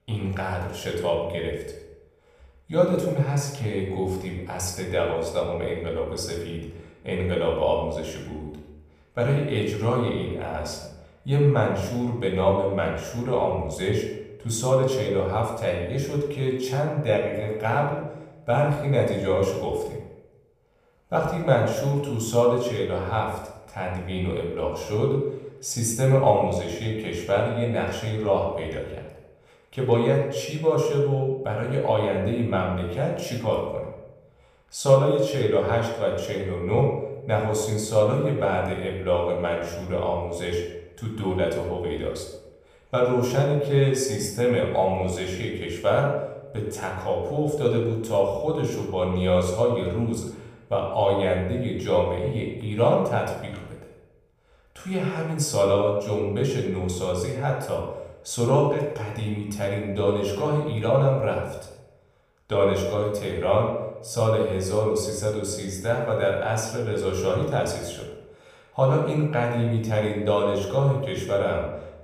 اینقدر شتاب گرفت؟ یادتون هست که گفتیم اصل دوازدهم انقلاب سفید انقلاب آموزشی بود؟ برای اجرای این اصل یه منشور به نام منشور آموزش تو سال 47 تهیه شد که چند دقیقه قبل برخی نتیجهاشو گفتیم. وقتی منشور تو سال 47 تدوین و ابلاغ شد، سیستم آموزشی کشور یه نقشه راه پیدا کرد که باید چی باشه و برای آینده مملکت چی کار کنه. سالهای 48 و 49 نخستین سالای بعد ابلاغ منشور آموزش تو دولت هویداست و, و روشنه که سیستم آموزشی کشور به تکاپو افتاده بود تا خودشو با نیازهای روز و آینده جامعه ایران تطبیق بده توی همین سالا جنبش نوسازی حتی سراغ قدیمی ترین دانشگاه ایران هم رفت دانشگاه تهران سال 1313 و در عصر رضاشاهی تأسیس شد حالا این قدیمی ترین دانشگاه کشورم